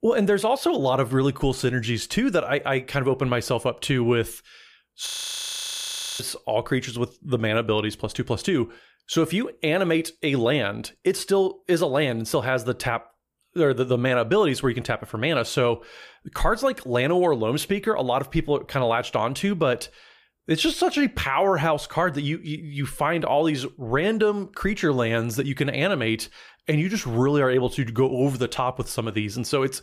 Well, and there's also a lot of really cool synergies too that I, I kind of opened myself up to with. So, gives all creatures with the mana abilities plus two plus two. So, if you animate a land, it still is a land and still has the tap or the, the mana abilities where you can tap it for mana. So, cards like Lana or Loam Speaker, a lot of people kind of latched onto, but. It's just such a powerhouse card that you, you you find all these random creature lands that you can animate, and you just really are able to go over the top with some of these. And so it's